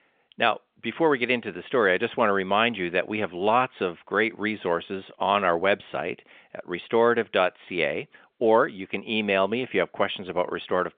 Now, before we get into the story, I just want to remind you that we have lots of great resources on our website at restorative.ca. Or you can email me if you have questions about restorative